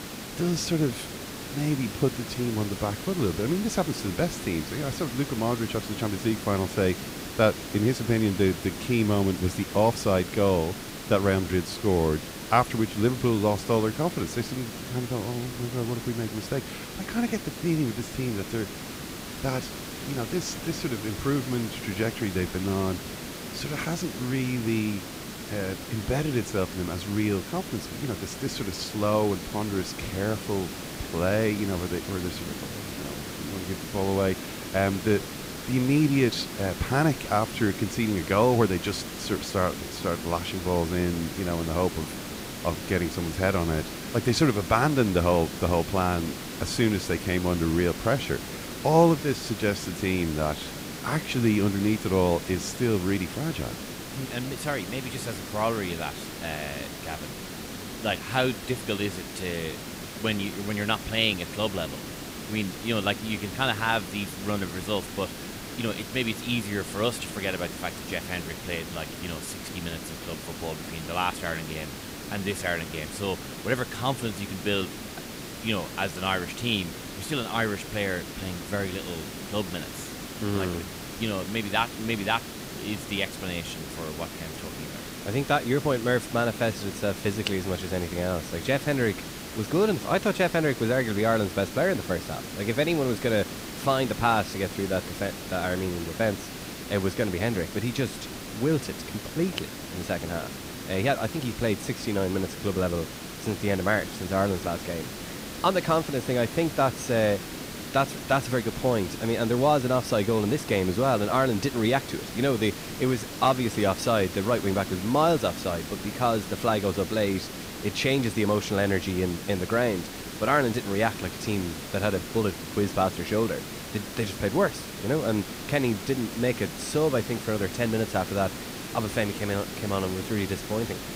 does sort of maybe put the team on the back foot a little bit. I mean, this happens to the best teams. You know, I saw Luka Modric after the Champions League final say that, in his opinion, the the key moment was the offside goal. That Real Madrid scored, after which Liverpool lost all their confidence. They suddenly kind of thought, "Oh my God, what if we make a mistake?" And I kind of get the feeling with this team that they're that you know this this sort of improvement trajectory they've been on sort of hasn't really uh, embedded itself in them as real confidence. But you know this this sort of slow and ponderous, careful play, you know, where they where they're sort of oh you know, do we want to give the ball away? Um, the the immediate uh, panic after conceding a goal, where they just sort of start, start lashing balls in, you know, in the hope of, of getting someone's head on it. Like they sort of abandoned the whole, the whole plan as soon as they came under real pressure. All of this suggests a team that actually, underneath it all, is still really fragile. And sorry, maybe just as a corollary of that, uh, Gavin, like how difficult is it to, when, you, when you're not playing at club level? I mean, you know, like you can kind of have these run of results, but, you know, it, maybe it's easier for us to forget about the fact that Jeff Hendrick played like, you know, 60 minutes of club football between the last Ireland game and this Ireland game. So whatever confidence you can build, you know, as an Irish team, you're still an Irish player playing very little club minutes. Hmm. Like, you know, maybe that, maybe that is the explanation for what Ken's talking about. I think that, your point, Murph, manifested itself physically as much as anything else. Like, Jeff Hendrick was good in the, I thought Jeff Hendrick was arguably Ireland's best player in the first half. Like, if anyone was going to find the pass to get through that defence, that Armenian defence, it was going to be Hendrick. But he just wilted completely in the second half. Uh, he had, I think he's played 69 minutes at club level since the end of March, since Ireland's last game. On the confidence thing, I think that's... Uh, that's that's a very good point. I mean, and there was an offside goal in this game as well, and Ireland didn't react to it. You know, the it was obviously offside. The right wing back was miles offside, but because the flag goes up late, it changes the emotional energy in, in the ground. But Ireland didn't react like a team that had a bullet whizz past their shoulder. They they just played worse. You know, and Kenny didn't make a sub. I think for another ten minutes after that, Femi came in, came on and was really disappointing